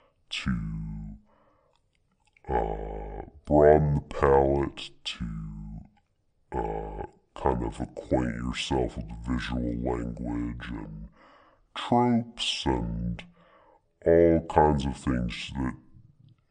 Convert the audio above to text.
to uh, broaden the palette, to uh, kind of acquaint yourself with visual language and tropes and all kinds of things that,